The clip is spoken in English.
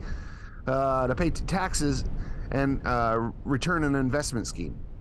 uh, to pay t- taxes and uh, return an investment scheme